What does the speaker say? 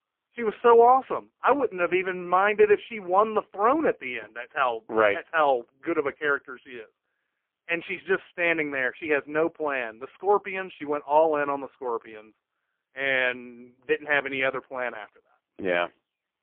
She was so awesome. I wouldn't have even minded if she won the throne at the end. That's how right. That's how good of a character she is and she's just standing there. She has no plan. The scorpions, she went all in on the scorpions and didn't have any other plan after that. Yeah.